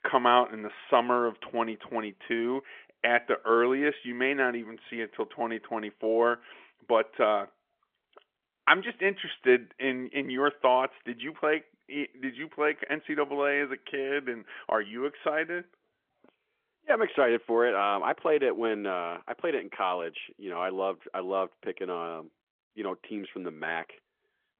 come out in the summer of 2022 at the earliest. You may not even see it until 2024, but uh I'm just interested in in your thoughts. Did you play did you play NCAA as a kid? And are you excited? Yeah, I'm excited for it. Um, I played it when uh, I played it in college. You know, I loved I loved picking um, you know teams from the MAC